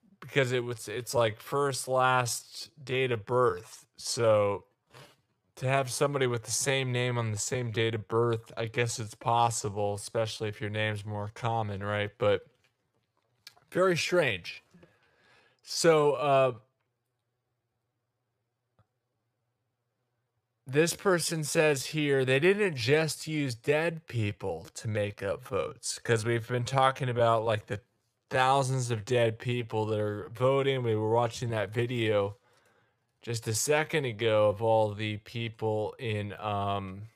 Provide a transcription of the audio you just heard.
because it was it's like first last date of birth. So to have somebody with the same name on the same date of birth, I guess it's possible, especially if your name's more common, right? But very strange. So uh, this person says here they didn't just use dead people to make up votes because we've been talking about like the. Thousands of dead people that are voting. We were watching that video just a second ago of all the people in um,